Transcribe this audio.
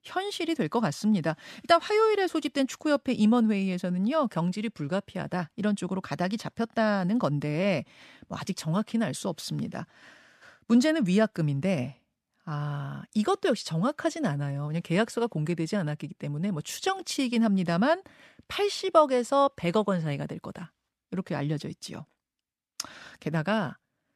현실이 될것 같습니다 일단 화요일에 소집된 축구협회 임원회의에서는요 경질이 불가피하다 이런 쪽으로 가닥이 잡혔다는 건데 뭐 아직 정확히는 알수 없습니다 문제는 위약금인데 아~ 이것도 역시 정확하진 않아요 그냥 계약서가 공개되지 않았기 때문에 뭐 추정치이긴 합니다만 (80억에서) (100억 원) 사이가 될 거다 이렇게 알려져 있지요. 게다가